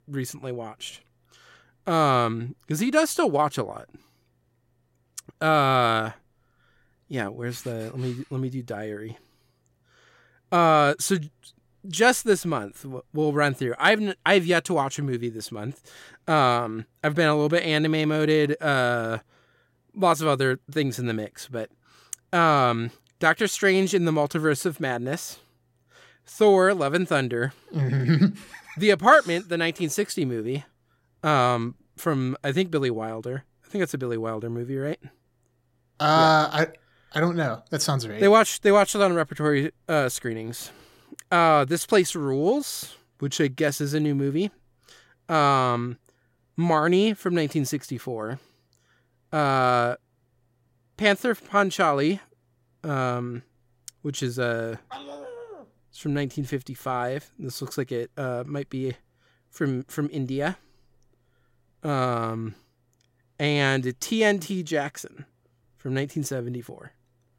recently watched. Um, cuz he does still watch a lot. Uh yeah, where's the let me let me do diary. Uh so just this month we'll run through. I've n- I've yet to watch a movie this month. Um I've been a little bit anime moded uh lots of other things in the mix, but um Doctor Strange in the Multiverse of Madness thor love and thunder mm-hmm. the apartment the 1960 movie um, from i think billy wilder i think that's a billy wilder movie right uh, yeah. i I don't know that sounds right they watched they watched a lot of repertory uh, screenings uh, this place rules which i guess is a new movie um, marnie from 1964 uh, panther panchali um, which is a it's from 1955. This looks like it uh, might be from from India. Um, and TNT Jackson from